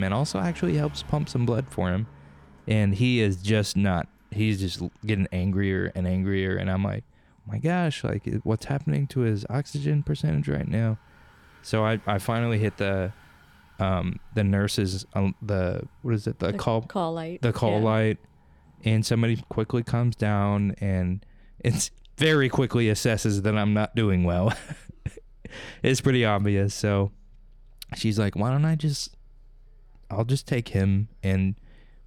and also actually helps pump some blood for him. And he is just not. He's just getting angrier and angrier. And I'm like, oh my gosh, like, what's happening to his oxygen percentage right now? So I I finally hit the um the nurses um, the what is it the, the call call light the call yeah. light, and somebody quickly comes down, and it's. Very quickly assesses that I'm not doing well. it's pretty obvious. So she's like, Why don't I just, I'll just take him and